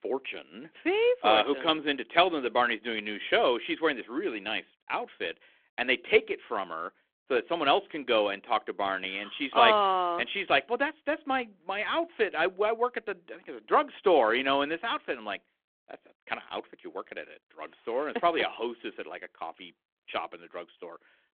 Fortune, Faye Fortune. Uh, who comes in to tell them that Barney's doing a new show, she's wearing this really nice outfit, and they take it from her. So that someone else can go and talk to Barney, and she's like, uh. and she's like, well, that's that's my my outfit. I, I work at the I think it's a drugstore, you know. In this outfit, and I'm like, that's the kind of outfit. You work in at a drugstore. And it's probably a hostess at like a coffee shop in the drugstore.